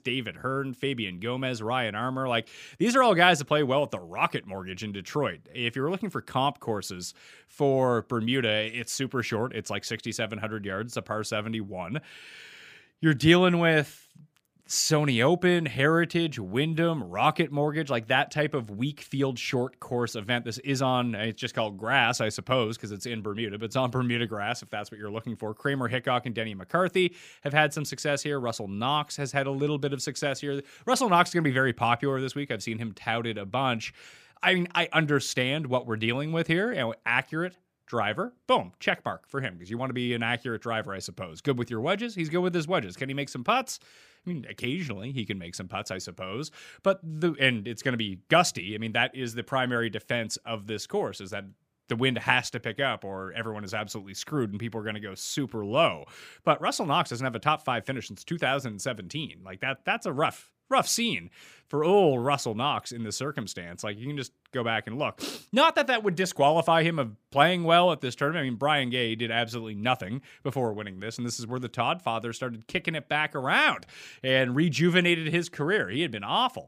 David Hearn, Fabian Gomez, Ryan Armor. Like these are all guys that play well at the Rocket Mortgage in Detroit. If you're looking for comp courses for Bermuda, it's super short. It's like sixty-seven hundred yards, a par seventy-one. You're dealing with. Sony Open, Heritage, Wyndham, Rocket Mortgage, like that type of week, field, short course event. This is on. It's just called grass, I suppose, because it's in Bermuda. But it's on Bermuda grass, if that's what you're looking for. Kramer Hickok and Denny McCarthy have had some success here. Russell Knox has had a little bit of success here. Russell Knox is going to be very popular this week. I've seen him touted a bunch. I mean, I understand what we're dealing with here. Accurate. Driver, boom, check mark for him because you want to be an accurate driver, I suppose. Good with your wedges? He's good with his wedges. Can he make some putts? I mean, occasionally he can make some putts, I suppose. But the, and it's going to be gusty. I mean, that is the primary defense of this course is that the wind has to pick up or everyone is absolutely screwed and people are going to go super low. But Russell Knox doesn't have a top five finish since 2017. Like that, that's a rough. Rough scene for old Russell Knox in this circumstance. Like you can just go back and look. Not that that would disqualify him of playing well at this tournament. I mean, Brian Gay did absolutely nothing before winning this, and this is where the Todd father started kicking it back around and rejuvenated his career. He had been awful.